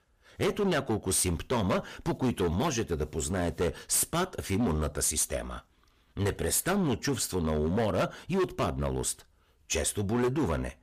Ето няколко симптома, по които можете да познаете спад в имунната система непрестанно чувство на умора и отпадналост, често боледуване,